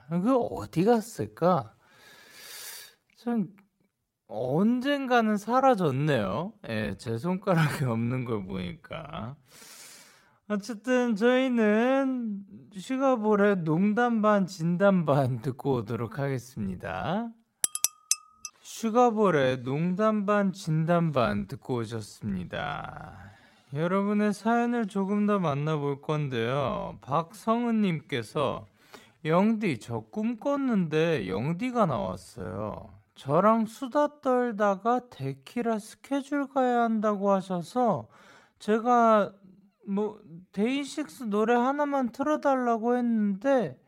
그 어디 갔을까? 전 언젠가는 사라졌네요. 네, 제 손가락에 없는 걸 보니까. 어쨌든 저희는 슈가볼의 농담반 진담반 듣고 오도록 하겠습니다. 슈가볼의 농담반 진담반 듣고 오셨습니다. 여러분의 사연을 조금 더 만나볼 건데요. 박성은님께서 영디 저 꿈꿨는데 영디가 나왔어요. 저랑 수다 떨다가 데키라 스케줄 가야 한다고 하셔서 제가 뭐 데이식스 노래 하나만 틀어달라고 했는데